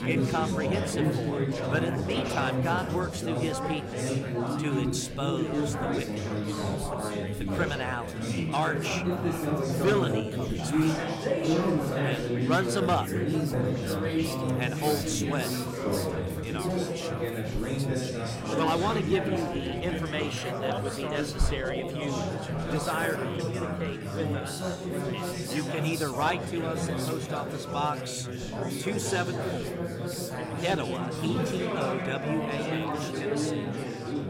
in comprehensive form but in the meantime god works through his people to expose the wickedness the criminality the arch villainy of these people that runs amuck and holds sway in our world today well i want to give you the information that would be necessary if you desire to communicate with us you can either write to us at post office box 274 etowah etowah tennessee